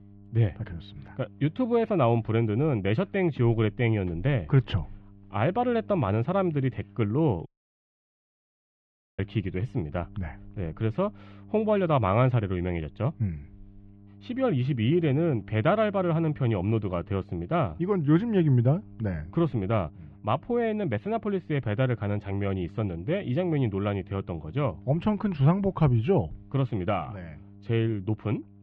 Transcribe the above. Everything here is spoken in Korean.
네. 밝혀졌습니다. 그러니까 유튜브에서 나온 브랜드는 내셔땡 지옥을의 땡이었는데. 그렇죠. 알바를 했던 많은 사람들이 댓글로 밝히기도 했습니다. 네. 네 그래서 홍보하려다 망한 사례로 유명해졌죠. 음. 12월 22일에는 배달 알바를 하는 편이 업로드가 되었습니다. 이건 요즘 얘기입니다. 네. 그렇습니다. 마포에 있는 메스나폴리스에 배달을 가는 장면이 있었는데 이 장면이 논란이 되었던 거죠. 엄청 큰 주상복합이죠? 그렇습니다. 네. 제일 높은